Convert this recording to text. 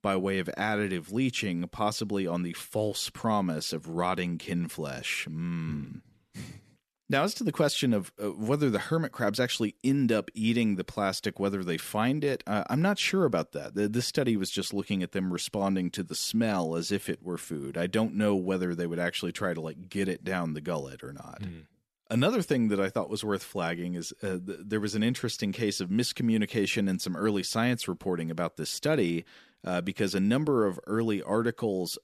by way of additive leaching, possibly on the false promise of rotting kin flesh. Mm. Now, as to the question of uh, whether the hermit crabs actually end up eating the plastic, whether they find it, uh, I'm not sure about that. The, this study was just looking at them responding to the smell as if it were food. I don't know whether they would actually try to like get it down the gullet or not. Mm-hmm. Another thing that I thought was worth flagging is uh, th- there was an interesting case of miscommunication and some early science reporting about this study, uh, because a number of early articles